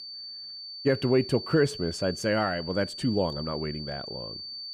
have to wait till Christmas, I'd say, all right, well, that's too long. I'm not waiting that long.